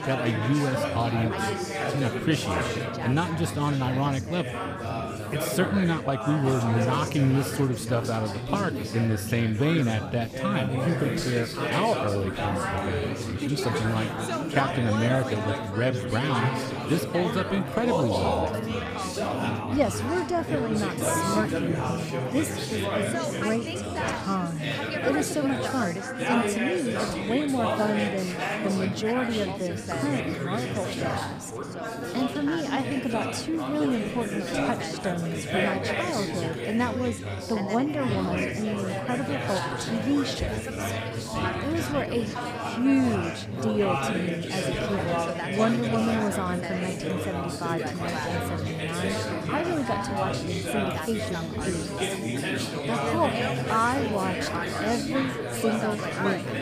that a U.S. audience can appreciate it, and not just on an ironic level. It's certainly not like we were knocking this sort of stuff out of the park in this same vein at that time. If you compare our early comic book adaptations, something like Captain America with Reb Brown. This holds up incredibly well next to that. Yes, we're definitely not smirking here. This is a great time. It is so much fun. And to me, it's way more fun than the majority of the current Marvel films. And for me, I think about two really important touchstones from my childhood, and that was the Wonder Woman and the Incredible Hulk TV shows. Those were a huge deal to me as a kid. Wonder Woman was on from nineteen seventy-five to nineteen seventy-nine. I really got to watch it in syndication in the eighties. The Hulk I watched every single week